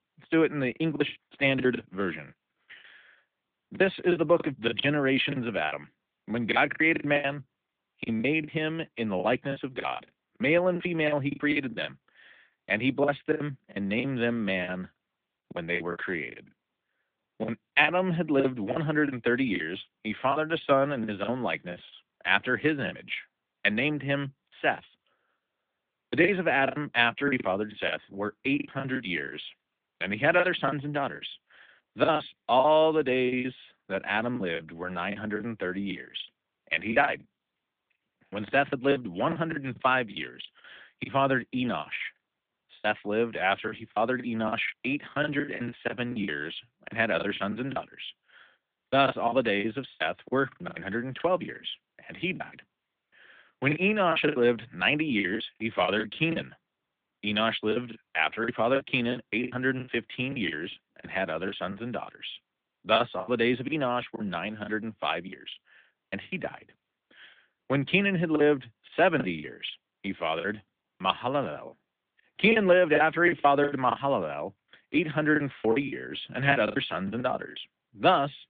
let's do it in the english standard version this is the book of the generations of adam when god created man he made him in the likeness of god male and female he created them and he blessed them and named them man when they were created when adam had lived 130 years he fathered a son in his own likeness after his image and named him Seth. The days of Adam after he fathered Seth were 800 years, and he had other sons and daughters. Thus all the days that Adam lived were 930 years, and he died. When Seth had lived 105 years, he fathered Enosh. Seth lived after he fathered Enosh 807 years and had other sons and daughters. Thus all the days of Seth were 912 years, and he died. When Enosh had lived 90 years, he fathered Kenan. Enosh lived after he fathered Kenan 815 years and had other sons and daughters. Thus, all the days of Enosh were 905 years, and he died. When Kenan had lived 70 years, he fathered Mahalalel. Kenan lived after he fathered Mahalalel 840 years and had other sons and daughters. Thus,